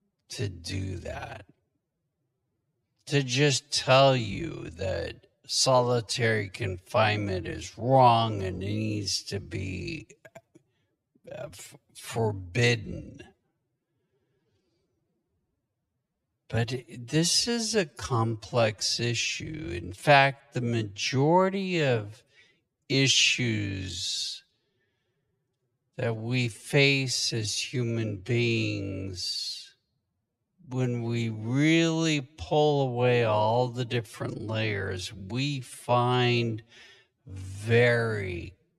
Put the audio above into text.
to do that, to just tell you that solitary confinement is wrong and it needs to be forbidden but this is a complex issue in fact the majority of issues that we face as human beings when we really pull away all the different layers we find very